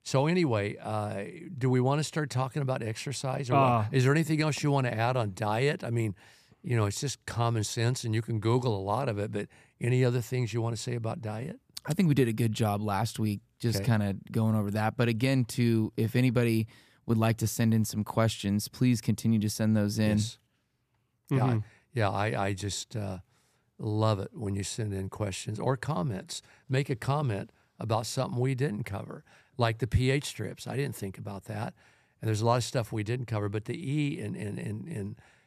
so, anyway, uh, do we want to start talking about exercise? or uh. what, Is there anything else you want to add on diet? I mean, you know, it's just common sense and you can Google a lot of it, but any other things you want to say about diet? I think we did a good job last week just okay. kind of going over that. But again, too, if anybody would like to send in some questions, please continue to send those yes. in. Yeah. Mm-hmm. I, yeah. I, I just. Uh, Love it when you send in questions or comments. Make a comment about something we didn't cover, like the pH strips. I didn't think about that. And there's a lot of stuff we didn't cover, but the E in, in, in, in